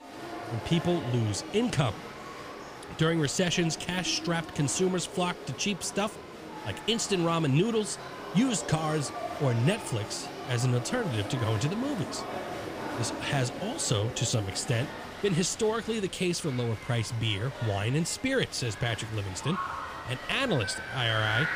when people lose income. During recessions, cash-strapped consumers flocked to cheap stuff like instant ramen noodles, used cars. Or Netflix as an alternative to going to the movies. This has also, to some extent, been historically the case for lower priced beer, wine, and spirits, says Patrick Livingston, an analyst at IRI.